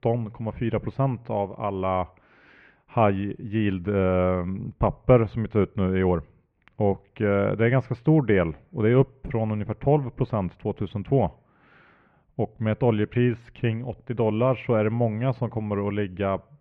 17,4 procent av alla high yield papper som vi tar ut nu i år. Och det är en ganska stor del. Och det är upp från ungefär 12 procent 2002. Och med ett oljepris kring 80 dollar så är det många som kommer att ligga